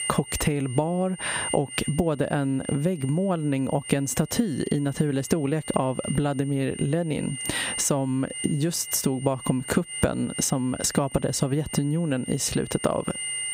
och både en väggmålning och en staty i naturlig storlek av Vladimir Lenin som just stod bakom kuppen som skapade Sovjetunionen i slutet av